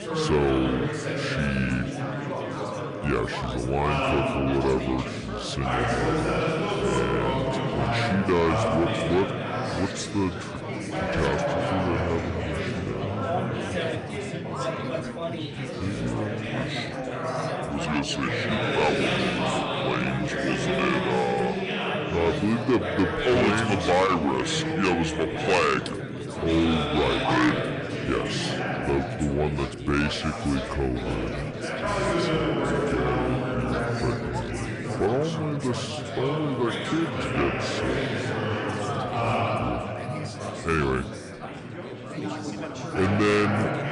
so she, yeah, she's a line cook or whatever. She's a single mother. And when she dies, what, what what's the tr- catastrophe that happens when she dies again? I think we remember. That. I was gonna say shoot, That one wasn't the planes, wasn't it? Uh. No, I believe that the planes. Oh, it's the virus. Yeah, it was the plague. Oh, right. Right. Yes, the the one that's basically COVID, and it's like we get it, dude. But he's like, but only this, only the kids get sick. It's like cool. Anyway, and then